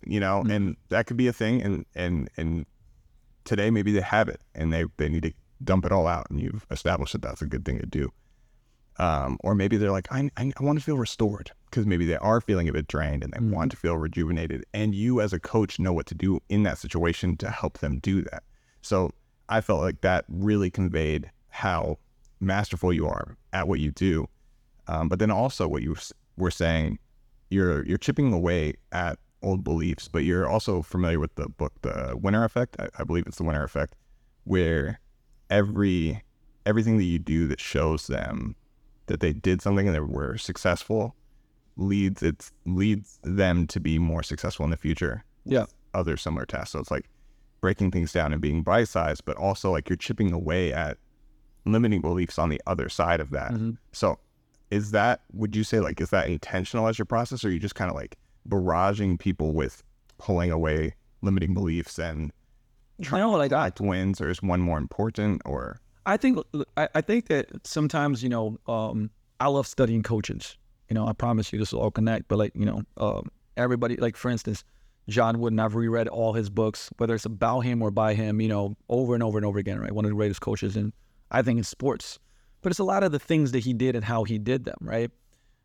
you know mm-hmm. and that could be a thing and and and today maybe they have it and they they need to dump it all out and you've established that that's a good thing to do um or maybe they're like i i, I want to feel restored because maybe they are feeling a bit drained and they mm-hmm. want to feel rejuvenated and you as a coach know what to do in that situation to help them do that so i felt like that really conveyed how masterful you are at what you do um but then also what you were saying you're you're chipping away at old beliefs but you're also familiar with the book the winner effect I, I believe it's the winner effect where every everything that you do that shows them that they did something and they were successful leads it's leads them to be more successful in the future yeah with other similar tasks so it's like breaking things down and being bite sized but also like you're chipping away at limiting beliefs on the other side of that mm-hmm. so is that would you say like is that intentional as your process or are you just kind of like Barraging people with pulling away, limiting beliefs, and trying I know like twins, or is one more important? Or I think I think that sometimes you know um, I love studying coaches. You know, I promise you this will all connect. But like you know, um, everybody like for instance, John Wooden. I've reread all his books, whether it's about him or by him. You know, over and over and over again. Right, one of the greatest coaches, in I think in sports, but it's a lot of the things that he did and how he did them. Right